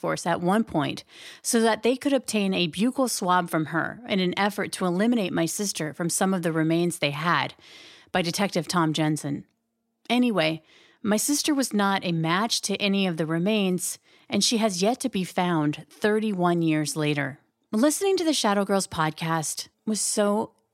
at one point so that they could obtain a buccal swab from her in an effort to eliminate my sister from some of the remains they had by Detective Tom Jensen. Anyway, my sister was not a match to any of the remains and she has yet to be found 31 years later. Listening to the Shadow Girls podcast was so